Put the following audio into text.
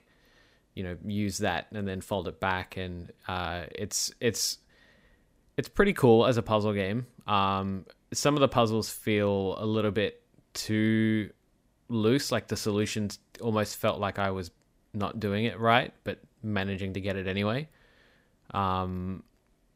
you know use that and then fold it back and uh, it's it's it's pretty cool as a puzzle game um, some of the puzzles feel a little bit too loose. Like the solutions almost felt like I was not doing it right, but managing to get it anyway. Um,